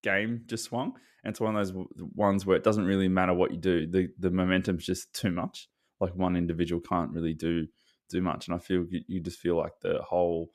game just swung, and it's one of those ones where it doesn't really matter what you do; the the momentum's just too much. Like one individual can't really do do much, and I feel you, you just feel like the whole